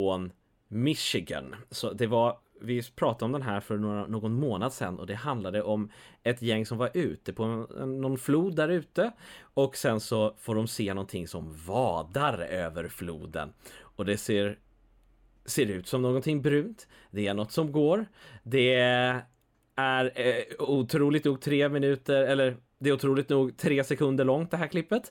Michigan. Så det var... Vi pratade om den här för någon månad sedan och det handlade om ett gäng som var ute på någon flod där ute och sen så får de se någonting som vadar över floden och det ser, ser ut som någonting brunt. Det är något som går. Det är otroligt nog tre minuter eller det är otroligt nog tre sekunder långt det här klippet,